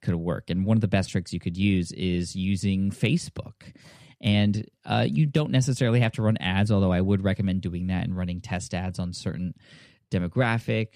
could work. And one of the best tricks you could use is using Facebook, and uh, you don't necessarily have to run ads, although I would recommend doing that and running test ads on certain demographic uh,